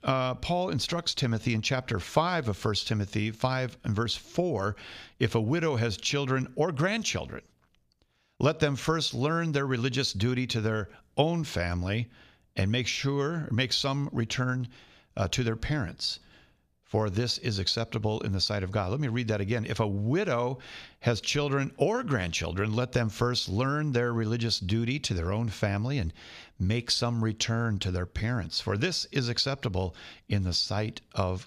uh, Paul instructs Timothy in chapter five of 1 Timothy, five and verse four, if a widow has children or grandchildren, let them first learn their religious duty to their own family, and make sure, make some return uh, to their parents. For this is acceptable in the sight of God. Let me read that again. If a widow has children or grandchildren, let them first learn their religious duty to their own family and make some return to their parents. For this is acceptable in the sight of